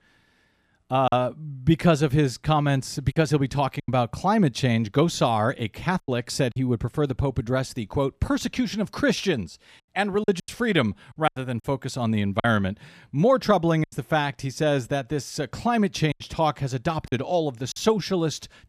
Uh, because of his comments, because he'll be talking about climate change, Gosar, a Catholic, said he would prefer the Pope address the quote, persecution of Christians and religious freedom rather than focus on the environment. More troubling is the fact, he says, that this uh, climate change talk has adopted all of the socialist